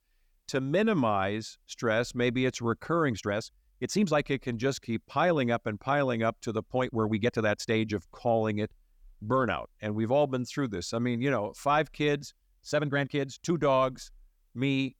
to minimize stress, maybe it's recurring stress, it seems like it can just keep piling up and piling up to the point where we get to that stage of calling it burnout. And we've all been through this. I mean, you know, five kids, seven grandkids, two dogs, me,